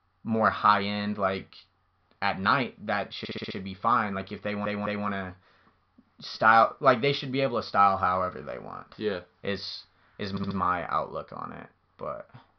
more high-end like at night that should be fine like if they want to style like they should be able to style however they want yeah is is my outlook on it but